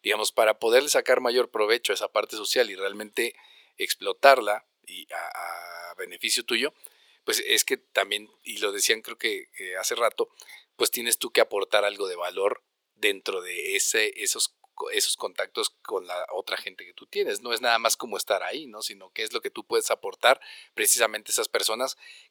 digamos, para poderle sacar mayor provecho a esa parte social y realmente explotarla y a, a beneficio tuyo, pues es que también, y lo decían creo que, que hace rato, pues tienes tú que aportar algo de valor dentro de ese, esos, esos contactos con la otra gente que tú tienes. No es nada más como estar ahí, ¿no? sino que es lo que tú puedes aportar precisamente a esas personas